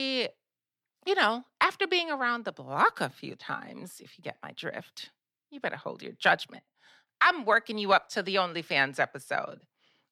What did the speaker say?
you know, after being around the block a few times, if you get my drift, you better hold your judgment. I'm working you up to the OnlyFans episode.